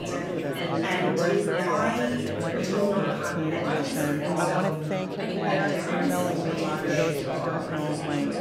for this October 30th, 2018 edition. I want to thank everyone who is emailing me. For those that you don't know, my